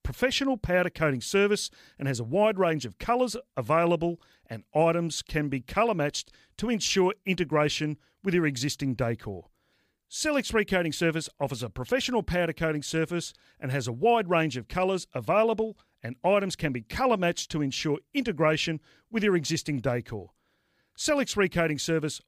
professional powder coating service and has a wide range of colours available, and items can be colour matched to ensure integration with your existing decor. Sellex Recoating Service offers a professional powder coating service and has a wide range of colours available. And items can be colour matched to ensure integration with your existing decor. Celix Recoding Service